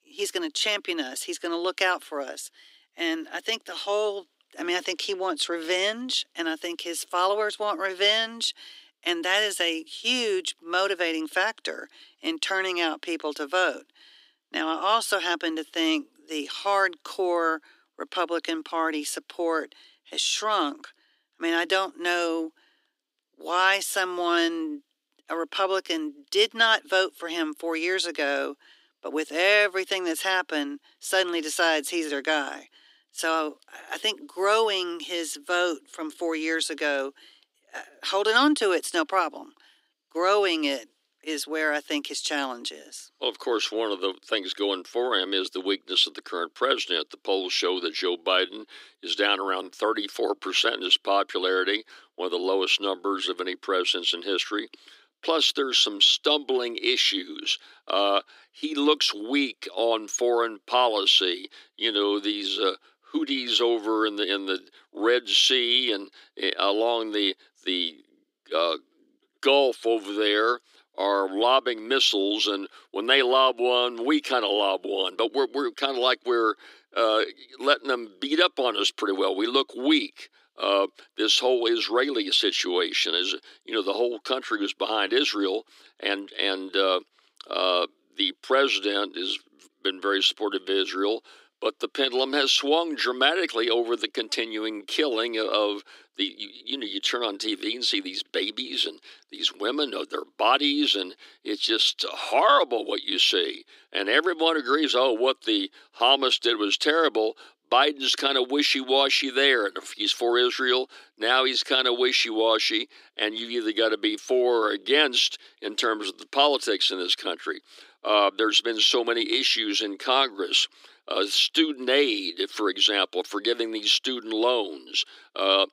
he's gonna champion us, he's gonna look out for us. And I think the whole I mean, I think he wants revenge, and I think his followers want revenge. And that is a huge motivating factor in turning out people to vote. Now, I also happen to think the hardcore Republican Party support has shrunk. I mean, I don't know why someone, a Republican, did not vote for him four years ago, but with everything that's happened, suddenly decides he's their guy. So, I think growing his vote from four years ago, holding on to it, it's no problem. Growing it is where I think his challenge is. Well, of course, one of the things going for him is the weakness of the current president. The polls show that Joe Biden is down around 34% in his popularity, one of the lowest numbers of any presidents in history. Plus, there's some stumbling issues. Uh, he looks weak on foreign policy. You know, these. Uh, Hooties over in the in the Red Sea and uh, along the the uh, Gulf over there are lobbing missiles, and when they lob one, we kind of lob one. But we're we're kind of like we're uh, letting them beat up on us pretty well. We look weak. Uh, this whole Israeli situation is, you know, the whole country was behind Israel, and and uh, uh, the president has been very supportive of Israel but the pendulum has swung dramatically over the continuing killing of the you, you know you turn on tv and see these babies and these women of their bodies and it's just horrible what you see and everyone agrees oh what the hamas did was terrible biden's kind of wishy-washy there if he's for israel now he's kind of wishy-washy and you have either got to be for or against in terms of the politics in this country uh, there's been so many issues in congress uh, student aid, for example, forgiving these student loans.